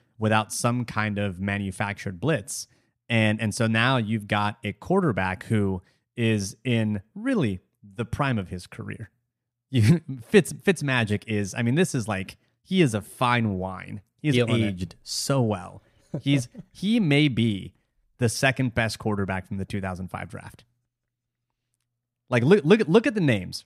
without some kind of manufactured blitz. and, and so now you've got a quarterback who is in really the prime of his career. fitz, fitz magic is, i mean, this is like he is a fine wine he's aged it. so well he's, he may be the second best quarterback from the 2005 draft like look, look, look at the names